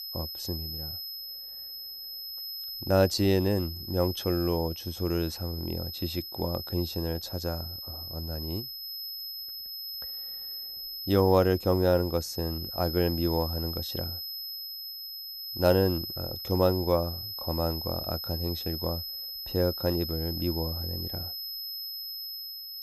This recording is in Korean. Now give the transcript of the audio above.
없음이니라. 나 지혜는 명철로 주소를 삼으며 지식과 근신을 찾아 얻나니. 여호와를 경외하는 것은 악을 미워하는 것이라. 나는 교만과 거만과 악한 행실과 폐악한 입을 미워하느니라.